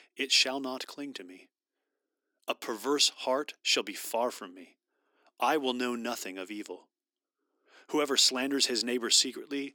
It shall not cling to me. A perverse heart shall be far from me. I will know nothing of evil. Whoever slanders his neighbor secretly,